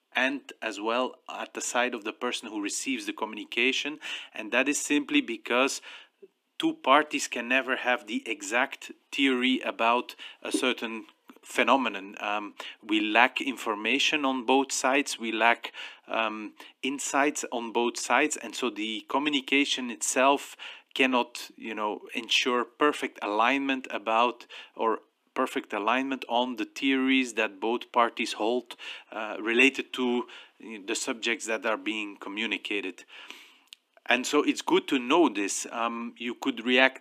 and as well at the side of the person who receives the communication and that is simply because two parties can never have the exact theory about a certain phenomenon um, we lack information on both sides we lack um, insights on both sides and so the communication itself cannot you know ensure perfect alignment about or Perfect alignment on the theories that both parties hold uh, related to the subjects that are being communicated. And so it's good to know this. Um, you could